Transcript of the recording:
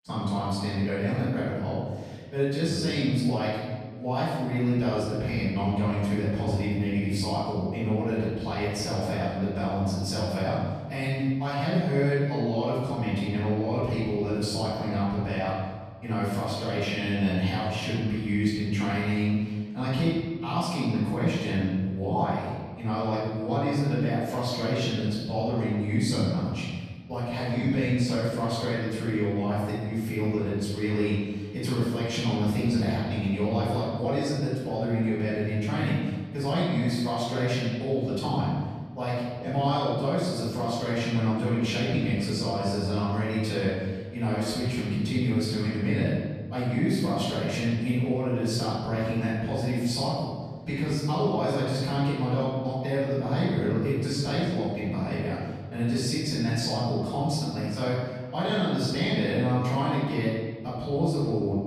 sometimes tend to go down that rabbit hole but it just mm. seems like life really does depend on going through that positive negative cycle in order to play itself out and to balance itself out and i have heard a lot of commenting and a lot of people that are cycling up about you know frustration and how it shouldn't be used in training and i keep asking the question why you know like what is it about frustration that's bothering you so much like have mm. you been so frustrated through your life that you feel that it's really it's a reflection on the things that are happening in your life like what is it that's bothering you about it in training because i use frustration all the time like yeah. mild doses of frustration when i'm doing shaping exercises and i'm ready to you know switch from continuous to intermittent I use frustration in order to start breaking that positive cycle because otherwise I just can't get my dog locked out of the behavior. It just stays locked in behavior and it just sits in that cycle constantly. So I don't understand it. And I'm trying to get. A plausible